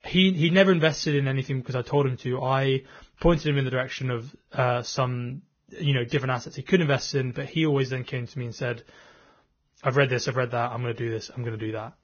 He he never invested in anything because I told him to. I pointed him in the direction of uh, some you know different assets he could invest in but he always then came to me and said i've read this i've read that i'm going to do this i'm going to do that